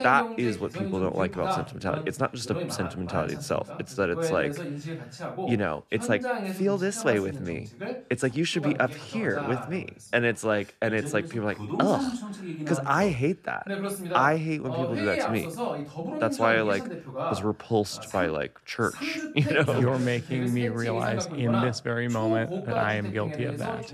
that is what people don't like about sentimentality it's not just a sentimentality itself it's that it's like. You know, it's like, feel this way with me. It's like, you should be up here with me. And it's like, and it's like, people are like, ugh. Cause I hate that. I hate when people do that to me. That's why I like was repulsed by like church. You know, you're making me realize in this very moment that I am guilty of that.